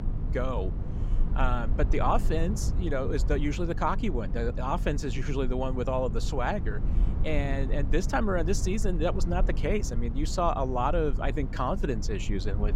go. Um, but the offense, you know, is the, usually the cocky one. The, the offense is usually the one with all of the swagger. And, and this time around this season, that was not the case. I mean, you saw a lot of, I think, confidence issues in